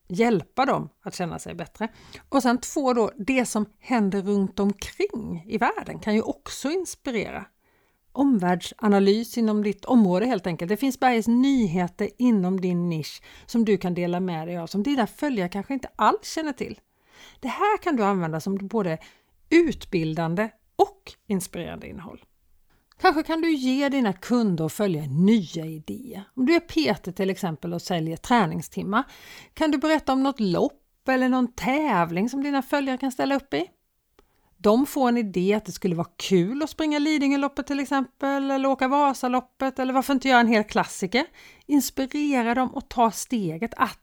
hjälpa dem att känna sig bättre. Och sen två då, Det som händer runt omkring i världen kan ju också inspirera. Omvärldsanalys inom ditt område helt enkelt. Det finns bergsnyheter nyheter inom din nisch som du kan dela med dig av som dina följare kanske inte alls känner till. Det här kan du använda som både utbildande och inspirerande innehåll. Kanske kan du ge dina kunder och följa nya idéer. Om du är Peter till exempel och säljer träningstimmar. Kan du berätta om något lopp eller någon tävling som dina följare kan ställa upp i? De får en idé att det skulle vara kul att springa lidingeloppet till exempel eller åka Vasaloppet eller varför inte göra en hel klassiker? Inspirera dem och ta steget